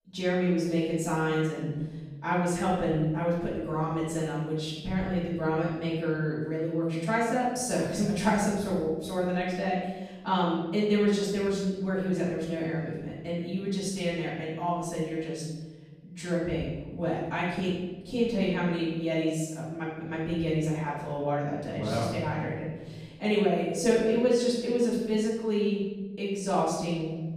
jeremy was making signs and I was helping. I was putting grommets in them, which apparently the grommet maker really works your triceps, So because my triceps sore sore the next day, um, and there was just there was where he was at. There was no air movement, and you would just stand there, and all of a sudden you're just dripping wet. I can't can't even tell you how many Yetis, uh, my my big Yetis, I had full of water that day wow. just to stay hydrated. Anyway, so it was just it was a physically exhausting